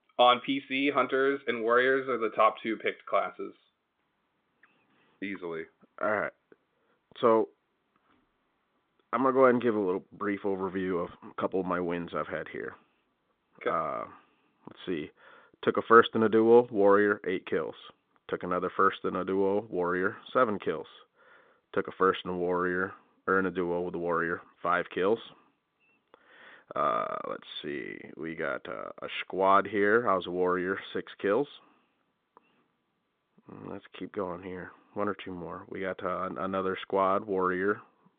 on pc hunters and warriors are the top two picked classes easily all right so i'm gonna go ahead and give a little brief overview of a couple of my wins i've had here okay. uh let's see took a first in a duel warrior eight kills took another first in a duel warrior seven kills took a first in a warrior or in a duo with a warrior five kills uh, let's see we got uh, a squad here i was a warrior six kills let's keep going here one or two more we got uh, another squad warrior